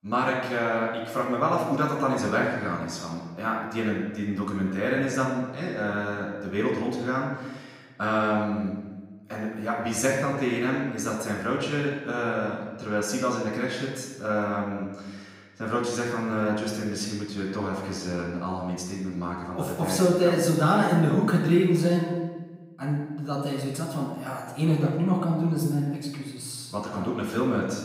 Maar ik, uh, ik vraag me wel af hoe dat, dat dan in zijn werk gegaan is. Van, ja, die in een documentaire is dan hey, uh, de wereld rondgegaan. Um, en ja, wie zegt dan tegen hem, is dat zijn vrouwtje, uh, terwijl Silas in de crash zit, um, zijn vrouwtje zegt van uh, Justin, misschien moet je toch even een algemeen statement maken. Van of, dat het of zou hij zodanig in de hoek gedreven zijn... En dat hij zoiets had van: ja, het enige dat ik nu nog kan doen, is mijn excuses. Want er komt ook een film uit met,